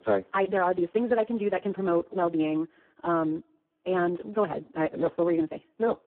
sorry i there are these things that i can do that can promote well-being um, and go ahead i just, no. what were you gonna say no